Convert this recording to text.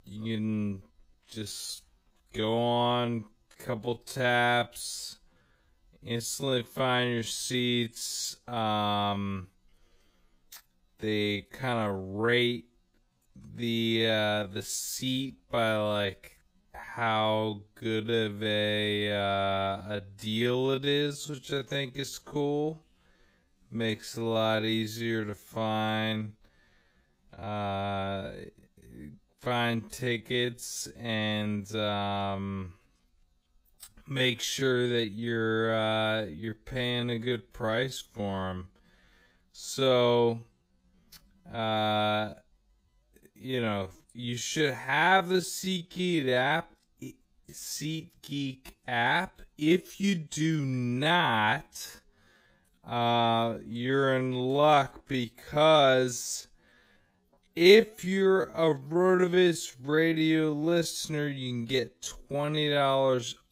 you can just go on a couple taps. Instantly find your seats. Um, they kind of rate the uh, the seat by like how good of a, uh, a deal it is, which I think is cool. Makes it a lot easier to find uh, find tickets and um, make sure that you're uh, you're paying a good price for them. So, uh, you know, you should have a SeatGeek app. SeatGeek app. If you do not, uh, you're in luck because. If you're a Rotovis Radio listener, you can get